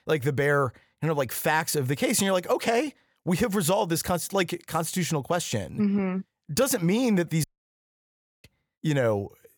like the bare you kind know, of like facts of the case, and you're like, okay, we have resolved this like constitutional question. Mm-hmm. Doesn't mean that these you know,